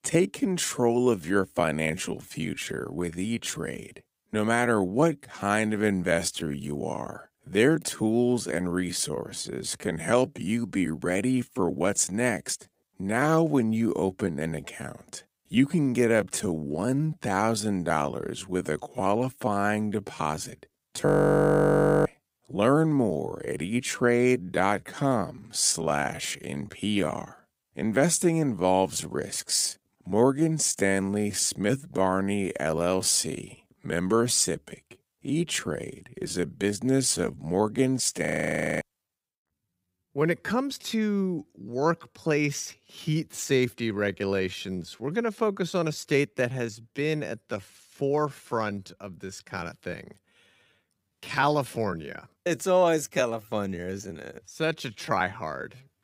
take control of your financial future with e-Trade no matter what kind of investor you are their tools and resources can help you be ready for what's next now when you open an account you can get up to one thousand dollars with a qualifying deposit terms learn more at etrade.com NPR investing involves risks Morgan Stanley Smith Barney LLC member SIPC. e-Trade is a business of Morgan Stanley. When it comes to workplace heat safety regulations, we're going to focus on a state that has been at the forefront of this kind of thing California It's always California, isn't it? such a tryhard